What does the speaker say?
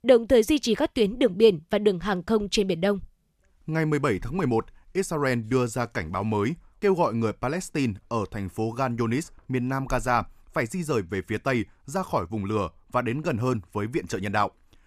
đồng thời duy trì các tuyến đường biển và đường hàng không trên Biển Đông. Ngày 17 tháng 11, Israel đưa ra cảnh báo mới, kêu gọi người Palestine ở thành phố Gan Yonis, miền nam Gaza, phải di rời về phía Tây, ra khỏi vùng lửa và đến gần hơn với viện trợ nhân đạo.